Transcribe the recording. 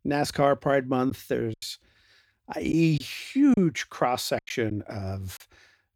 NASCAR Pride Month. There's a huge cross section of